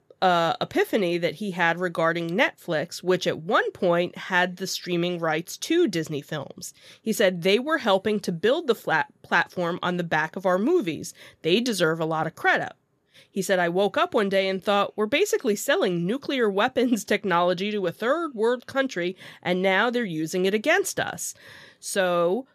uh, epiphany that he had regarding netflix which at one point had the streaming rights to disney films he said they were helping to build the flat platform on the back of our movies they deserve a lot of credit he said i woke up one day and thought we're basically selling nuclear weapons technology to a third world country and now they're using it against us so